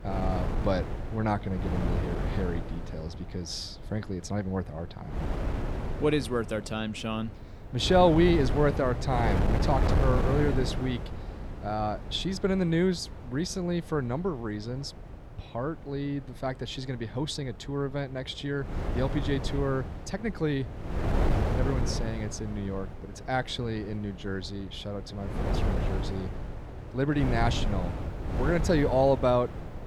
Uh, but we're not going to get into the hair, hairy details because, frankly, it's not even worth our time. What is worth our time, Sean? Michelle, we is worth our time. We talked to her earlier this week. Uh, she's been in the news recently for a number of reasons. Partly the fact that she's going to be hosting a tour event next year, the LPGA Tour. Technically. Everyone's saying it's in New York, but it's actually in New Jersey. Shout out to my friends from New Jersey Liberty National we're gonna tell you all about